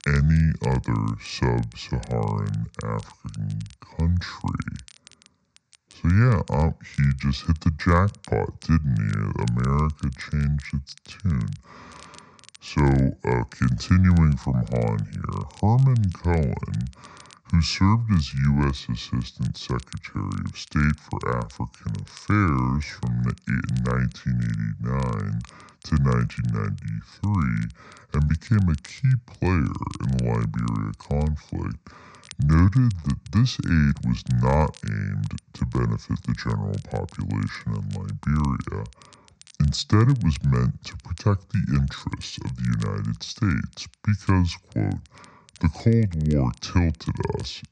any other sub Saharan African country. So, yeah, he just hit the jackpot, didn't he? America changed its tune. So, uh, continuing from Hahn here, Herman Cohen, who served as U.S. Assistant Secretary of State for African Affairs from 1989 to 1993 and became a key player in the Liberia conflict, noted that this aid was not aimed to benefit the general population in Liberia. Instead, it was meant to protect the interests of the United States because, quote, the Cold War tilted us